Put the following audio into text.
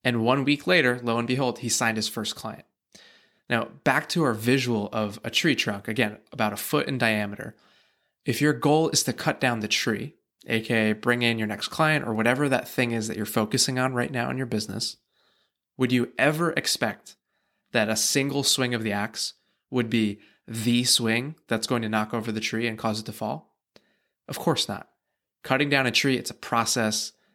And one week later, lo and behold, he signed his first client. Now, back to our visual of a tree trunk, again, about a foot in diameter. If your goal is to cut down the tree, aka bring in your next client or whatever that thing is that you're focusing on right now in your business, would you ever expect that a single swing of the axe would be the swing that's going to knock over the tree and cause it to fall? Of course not. Cutting down a tree, it's a process.